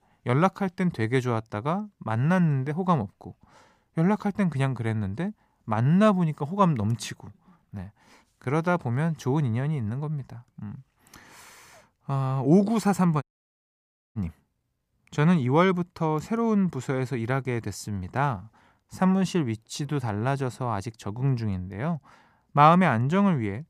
연락할 땐 되게 좋았다가, 만났는데 호감 없고, 연락할 땐 그냥 그랬는데, 만나보니까 호감 넘치고. 네. 그러다 보면 좋은 인연이 있는 겁니다. 음. 아, 5943번님. 저는 2월부터 새로운 부서에서 일하게 됐습니다. 사무실 위치도 달라져서 아직 적응 중인데요. 마음의 안정을 위해